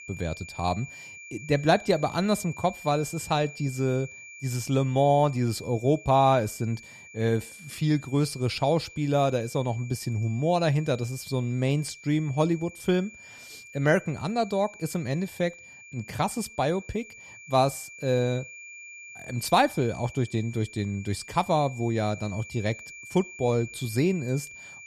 bewertet haben der bleibt ja aber anders im kopf weil es ist halt diese, dieses le mans dieses europa es sind äh, viel größere schauspieler da ist auch noch ein bisschen humor dahinter das ist so ein mainstream hollywood-film american underdog ist im endeffekt ein krasses biopic was äh, im zweifel auch durch den, durch den durchs cover wo ja dann auch direkt football zu sehen ist